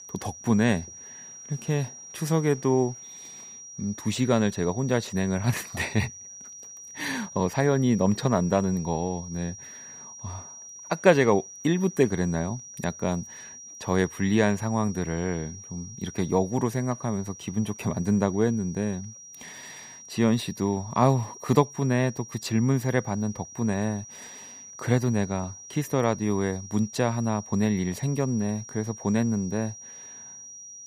덕분에, 이렇게 추석에도 두 시간을 제가 혼자 진행을 하는데, 어, 사연이 넘쳐난다는 거, 네. 어, 아까 제가 1부때 그랬나요? 약간, 저의 불리한 상황들을 좀 이렇게 역으로 생각하면서 기분 좋게 만든다고 했는데 지연 씨도 아우 그 덕분에 또그 질문세를 받는 덕분에 그래도 내가 키스터 라디오에 문자 하나 보낼 일 생겼네 그래서 보냈는데